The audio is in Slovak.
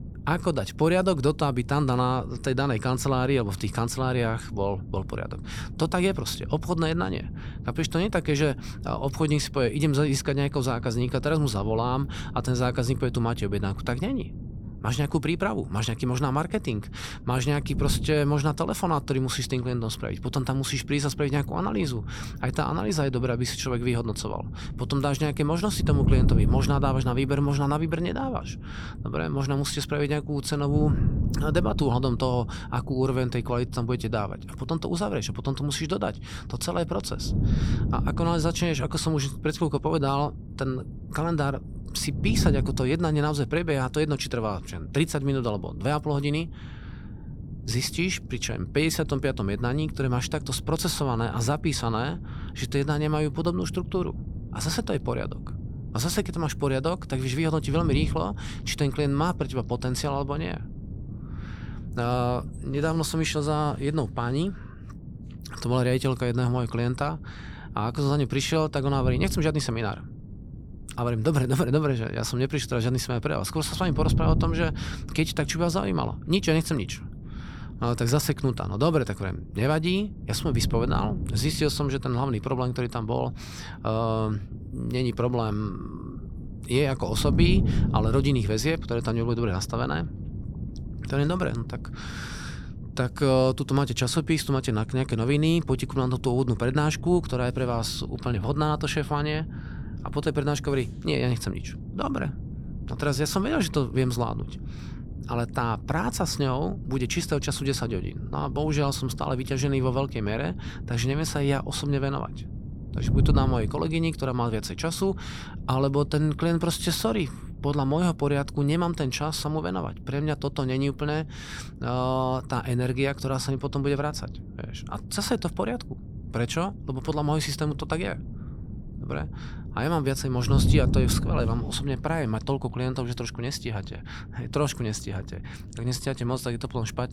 ako dať poriadok do toho, aby tam na tej danej kancelárii alebo v tých kanceláriách bol, bol, poriadok. To tak je proste. Obchodné jednanie. A to nie je také, že obchodník si povie, idem získať nejakého zákazníka, teraz mu zavolám a ten zákazník povie, tu máte objednávku. Tak není. Máš nejakú prípravu, máš nejaký možná marketing, máš nejaký proste možná telefonát, ktorý musíš s tým klientom spraviť. Potom tam musíš prísť a spraviť nejakú analýzu. Aj tá analýza je dobrá, aby si človek vyhodnocoval. Potom dáš nejaké možnosti tomu klientovi. Možná dávaš na výber, možná na výber nedávaš. Dobre, možná musíte spraviť nejakú cenovú debatu hľadom toho, akú úroveň tej kvality tam budete dávať. A potom to uzavrieš a potom to musíš dodať. To celé je proces. A ako na začneš, ako som už pred povedal, ten kalendár si písať, ako to jednanie naozaj prebieha, to jedno, či trvá 30 minút alebo 2,5 hodiny, zistíš, pričom 55. jednaní, ktoré máš takto sprocesované a zapísané, že to jednanie majú podobnú štruktúru. A zase to je poriadok. A zase, keď to máš poriadok, tak vyhodnotí vyhodnotiť veľmi rýchlo, či ten klient má pre teba potenciál alebo nie. Uh, nedávno som išiel za jednou pani, to bola riaditeľka jedného môjho klienta a ako som za ňou prišiel, tak ona hovorí, nechcem žiadny seminár. A hovorím, dobre, dobre, dobre, že ja som neprišiel teraz žiadny seminár pre vás. Skôr sa s vami porozprával o tom, že keď tak čo by vás zaujímalo. Nič, ja nechcem nič. A uh, tak zaseknutá. No dobre, tak hovorím, nevadí, ja som ju vyspovedal, zistil som, že ten hlavný problém, ktorý tam bol, uh, není problém je ako osoby, ale rodinných väzieb, ktoré tam neboli dobre nastavené. To je dobre, no tak, tak tu máte časopis, tu máte nejaké noviny, potiku nám na tú úvodnú prednášku, ktorá je pre vás úplne vhodná na to šéfanie a po tej prednáške hovorí, nie, ja nechcem nič. Dobre, no teraz ja som vedel, že to viem zvládnuť, ale tá práca s ňou bude čisté od času 10 hodín. No a bohužiaľ som stále vyťažený vo veľkej mere, takže neviem sa ja osobne venovať. Takže buď to na mojej kolegyni, ktorá má viacej času, alebo ten klient proste sorry, podľa môjho poriadku nemám ten čas sa mu venovať. Pre mňa toto není úplne uh, tá energia, ktorá sa mi potom bude vrácať. Vieš. A zase je to v poriadku. Prečo? Lebo podľa môjho systému to tak je. Dobre. A ja mám viacej možností a to je skvelé. Vám osobne prajem mať toľko klientov, že trošku nestíhate. Trošku nestíhate. Ak nestíhate moc, tak je to potom